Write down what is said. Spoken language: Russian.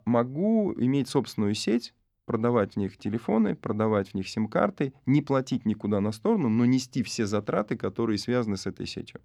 могу иметь собственную сеть, продавать в них телефоны, продавать в них сим-карты, не платить никуда на сторону, но нести все затраты, которые связаны с этой сетью.